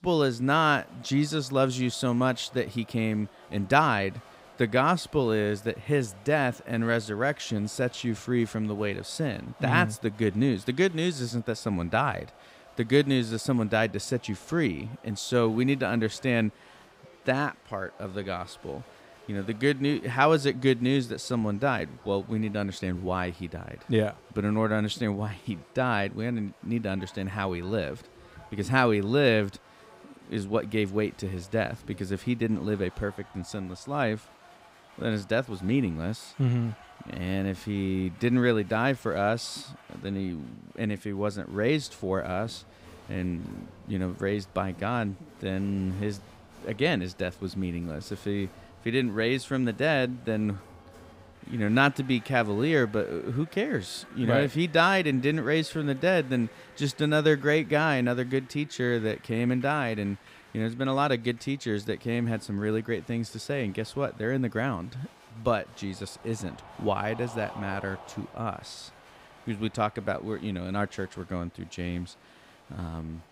is not Jesus loves you so much that he came and died. The gospel is that his death and resurrection sets you free from the weight of sin. That's mm. the good news. The good news isn't that someone died, the good news is that someone died to set you free. And so we need to understand that part of the gospel. You know the good news. How is it good news that someone died? Well, we need to understand why he died. Yeah. But in order to understand why he died, we need to understand how he lived, because how he lived is what gave weight to his death. Because if he didn't live a perfect and sinless life, then his death was meaningless. Mm-hmm. And if he didn't really die for us, then he. And if he wasn't raised for us, and you know, raised by God, then his. Again, his death was meaningless. If he if he didn't raise from the dead, then you know not to be cavalier, but who cares? You know, right. if he died and didn't raise from the dead, then just another great guy, another good teacher that came and died. And you know, there's been a lot of good teachers that came had some really great things to say. And guess what? They're in the ground, but Jesus isn't. Why does that matter to us? Because we talk about we you know in our church we're going through James, um,